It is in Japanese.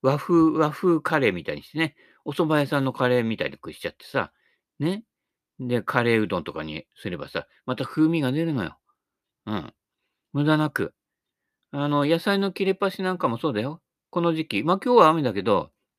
和風、和風カレーみたいにしてね。お蕎麦屋さんのカレーみたいに食いしちゃってさ。ね。で、カレーうどんとかにすればさ。また風味が出るのよ。うん。無駄なく。あの、野菜の切れ端なんかもそうだよ。この時期。まあ今日は雨だけど